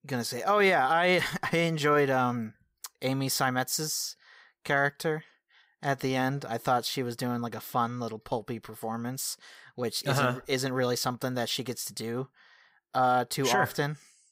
gonna say? Oh yeah, I I enjoyed um Amy Simetz's character at the end i thought she was doing like a fun little pulpy performance which uh-huh. isn't, isn't really something that she gets to do uh, too sure. often